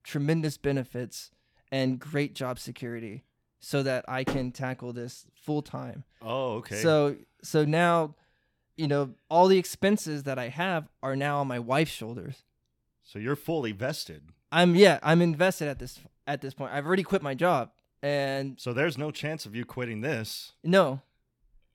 tremendous benefits and great job security so that i can tackle this full-time oh okay so so now you know all the expenses that i have are now on my wife's shoulders so you're fully vested. i'm yeah i'm invested at this at this point i've already quit my job and so there's no chance of you quitting this no